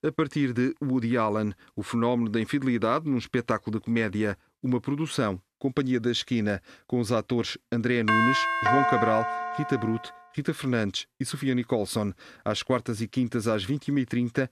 a partir de Woody Allen, O Fenómeno da Infidelidade, num espetáculo de comédia, uma produção, Companhia da Esquina, com os atores André Nunes, João Cabral, Rita Bruto, Rita Fernandes e Sofia Nicholson, às quartas e quintas, às 21h30,